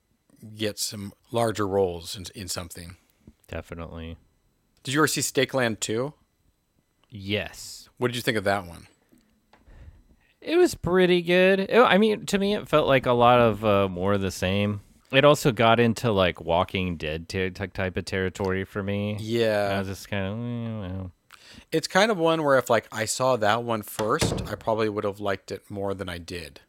get some larger roles in, in something. Definitely. Did you ever see Steakland too? Yes. What did you think of that one? It was pretty good. It, I mean, to me, it felt like a lot of uh, more of the same. It also got into like Walking Dead t- t- type of territory for me. Yeah, I was just kind of. You know. It's kind of one where if like I saw that one first, I probably would have liked it more than I did.